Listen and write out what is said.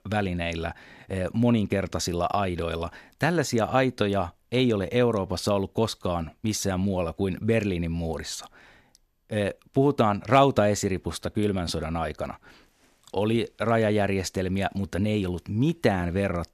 välineillä, äh, moninkertaisilla aidoilla. Tällaisia aitoja ei ole Euroopassa ollut koskaan missään muualla kuin Berliinin muurissa. Puhutaan rautaesiripusta kylmän sodan aikana. Oli rajajärjestelmiä, mutta ne ei ollut mitään